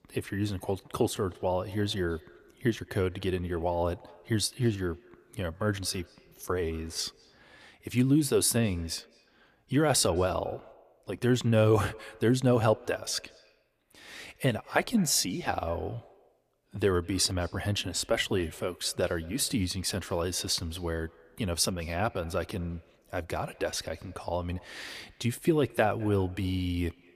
if you're using a cold, cold storage wallet, here's your, here's your code to get into your wallet. Here's, here's your, you know, emergency phrase. If you lose those things, you're SOL. Like there's no, there's no help desk. And I can see how, there would be some apprehension, especially folks that are used to using centralized systems where, you know, if something happens, I can I've got a desk I can call. I mean, do you feel like that will be